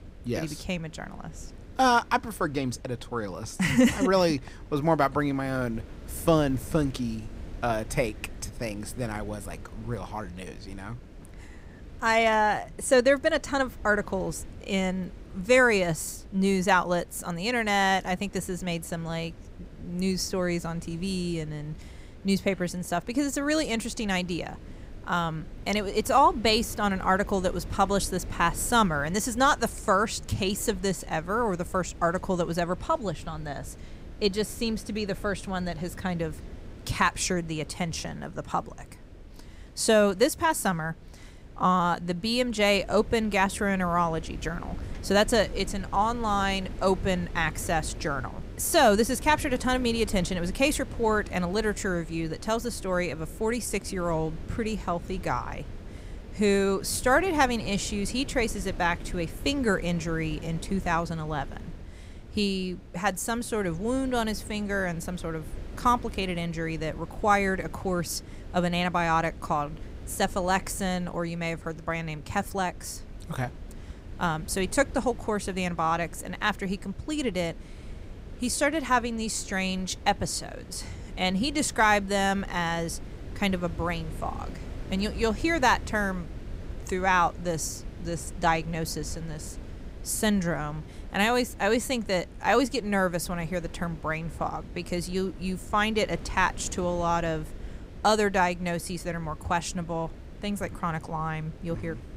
Yes, he became a journalist. Uh, I prefer games editorialists. I really was more about bringing my own fun, funky. Uh, take to things than I was like real hard news, you know. I uh, so there have been a ton of articles in various news outlets on the internet. I think this has made some like news stories on TV and in newspapers and stuff because it's a really interesting idea. Um, and it, it's all based on an article that was published this past summer. And this is not the first case of this ever, or the first article that was ever published on this. It just seems to be the first one that has kind of captured the attention of the public so this past summer uh, the bmj open gastroenterology journal so that's a it's an online open access journal so this has captured a ton of media attention it was a case report and a literature review that tells the story of a 46 year old pretty healthy guy who started having issues he traces it back to a finger injury in 2011 he had some sort of wound on his finger and some sort of complicated injury that required a course of an antibiotic called cephalexin or you may have heard the brand name Keflex. Okay. Um, so he took the whole course of the antibiotics and after he completed it he started having these strange episodes and he described them as kind of a brain fog. And you will you'll hear that term throughout this this diagnosis and this syndrome and i always i always think that i always get nervous when i hear the term brain fog because you you find it attached to a lot of other diagnoses that are more questionable things like mm-hmm. chronic Lyme you'll mm-hmm.